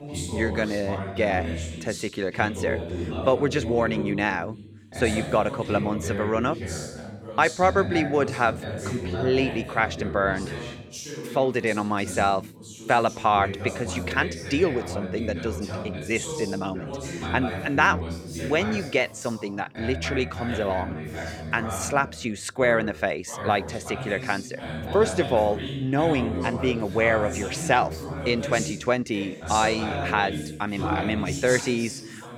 you're going to get testicular cancer, but we're just warning you now, so you've got a couple of months of a run up. I probably would have completely crashed and burned, folded in on myself, fell apart because you can't deal with something that doesn't exist in the moment. And and that when you get something that literally comes along and slaps you square in the face like testicular cancer. First of all, knowing and being aware of yourself. In 2020, I had, I'm in, my, I'm in my 30s.